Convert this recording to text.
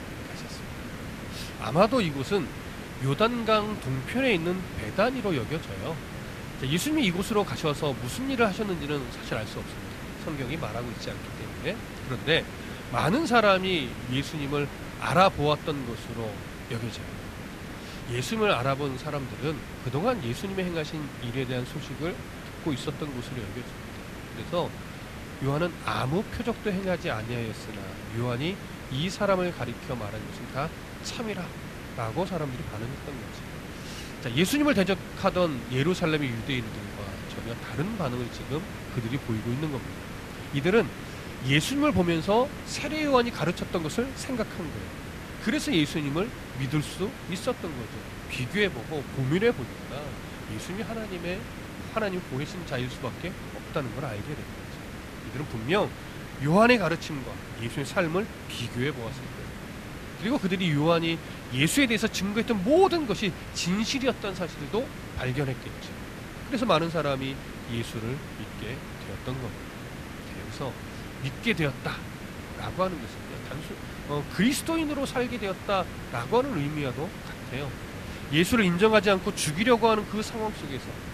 가셨습니다. 아마도 이곳은 요단강 동편에 있는 배단위로 여겨져요. 예수님이 이곳으로 가셔서 무슨 일을 하셨는지는 사실 알수 없습니다. 성경이 말하고 있지 않기 때문에. 그런데 많은 사람이 예수님을 알아보았던 것으로 여겨져요. 예수님을 알아본 사람들은 그동안 예수님의 행하신 일에 대한 소식을 듣고 있었던 것으로 여겨집니다. 그래서 요한은 아무 표적도 행하지 아니하였으나 요한이 이 사람을 가리켜 말한 것은 다 참이라라고 사람들이 반응했던 거죠 자 예수님을 대적하던 예루살렘의 유대인들과 전혀 다른 반응을 지금 그들이 보이고 있는 겁니다 이들은 예수님을 보면서 세례 요한이 가르쳤던 것을 생각한 거예요 그래서 예수님을 믿을 수 있었던 거죠 비교해보고 고민해 보니까 예수님이 하나님의 하나님을 보내신 자일 수밖에 없다는 걸 알게 된 거죠. 이들은 분명 요한의 가르침과 예수의 삶을 비교해 보았을 거예요. 그리고 그들이 요한이 예수에 대해서 증거했던 모든 것이 진실이었던 사실도 발견했겠죠. 그래서 많은 사람이 예수를 믿게 되었던 겁니다. 자, 여기서 믿게 되었다 라고 하는 것은요. 단순, 어, 그리스도인으로 살게 되었다 라고 하는 의미와도 같아요. 예수를 인정하지 않고 죽이려고 하는 그 상황 속에서